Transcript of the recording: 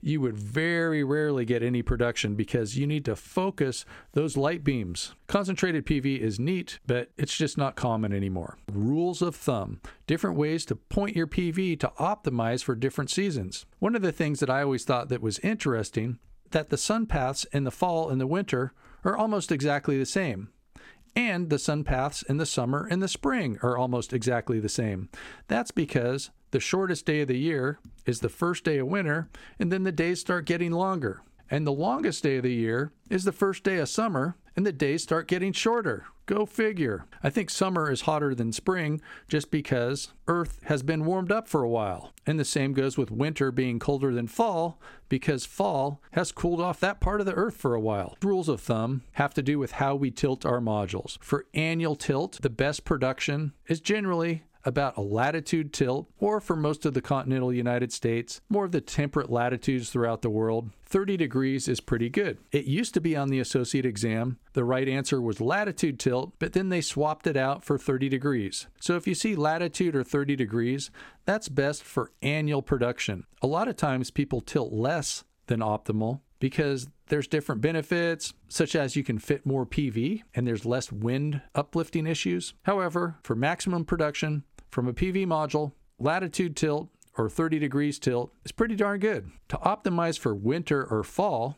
you would very rarely get any production because you need to focus those light beams concentrated pv is neat but it's just not common anymore rules of thumb different ways to point your pv to optimize for different seasons one of the things that i always thought that was interesting that the sun paths in the fall and the winter are almost exactly the same and the sun paths in the summer and the spring are almost exactly the same that's because the shortest day of the year is the first day of winter, and then the days start getting longer. And the longest day of the year is the first day of summer, and the days start getting shorter. Go figure. I think summer is hotter than spring just because Earth has been warmed up for a while. And the same goes with winter being colder than fall because fall has cooled off that part of the Earth for a while. Rules of thumb have to do with how we tilt our modules. For annual tilt, the best production is generally. About a latitude tilt, or for most of the continental United States, more of the temperate latitudes throughout the world, 30 degrees is pretty good. It used to be on the associate exam, the right answer was latitude tilt, but then they swapped it out for 30 degrees. So if you see latitude or 30 degrees, that's best for annual production. A lot of times people tilt less than optimal because there's different benefits, such as you can fit more PV and there's less wind uplifting issues. However, for maximum production, from a PV module, latitude tilt or 30 degrees tilt is pretty darn good. To optimize for winter or fall,